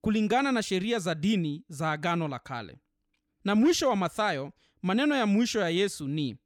kulingana na sheria za dini za agano la kale na mwisho wa mathayo maneno ya mwisho ya yesu ni